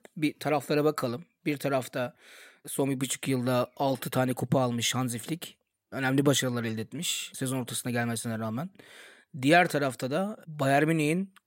bir taraflara bakalım. Bir tarafta son bir buçuk yılda 6 tane kupa almış Hanziflik. Önemli başarılar elde etmiş sezon ortasına gelmesine rağmen. Diğer tarafta da Bayern Münih'in